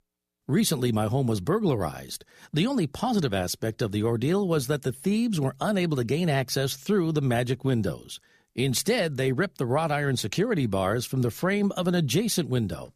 Recently, my home was burglarized. The only positive aspect of the ordeal was that the thieves were unable to gain access through the magic windows. Instead, they ripped the wrought iron security bars from the frame of an adjacent window.